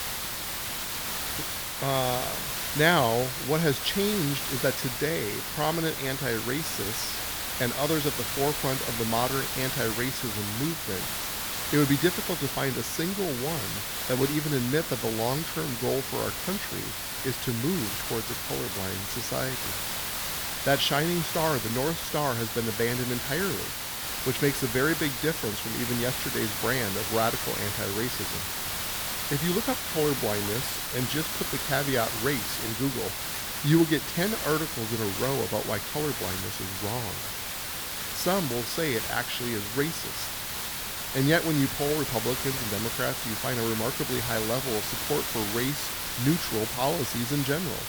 Um, now what has changed is that today prominent anti-racists and others at the forefront of the modern anti-racism movement, it would be difficult to find a single one that would even admit that the long-term goal for our country is to move towards a colorblind society. That shining star, the north star has been abandoned entirely, which makes a very big difference from even yesterday's brand of radical anti-racism. If you look up colorblindness and just put the caveat race in Google, you will get 10 articles in a row about why colorblindness is wrong. Some will say it actually is racist. And yet, when you poll Republicans and Democrats, you find a remarkably high level of support for race neutral policies in general.